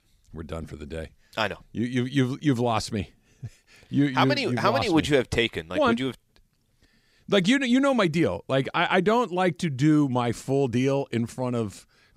we're done for the day i know you, you, you've, you've lost me you, how, you, many, you've how lost many would me? you have taken like would you have like you know, you know my deal like I, I don't like to do my full deal in front of